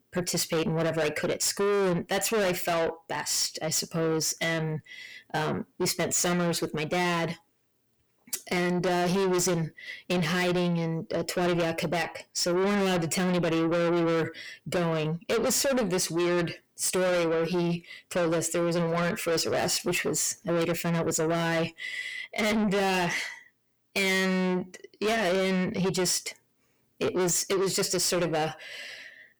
participate in whatever I could at school and that's where I felt best I suppose and um we spent summers with my dad and uh he was in in hiding in Trois-Rivières, uh, Quebec so we weren't allowed to tell anybody where we were going it was sort of this weird story where he told us there was a warrant for his arrest which was I later found out was a lie and uh and yeah and he just it was it was just a sort of a